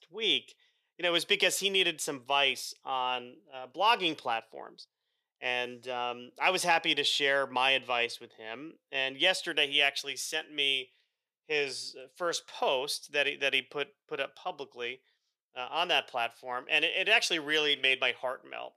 week you know, it was because he needed some advice on uh, blogging platforms, and um, I was happy to share my advice with him. And yesterday, he actually sent me his first post that he that he put put up publicly uh, on that platform, and it, it actually really made my heart melt.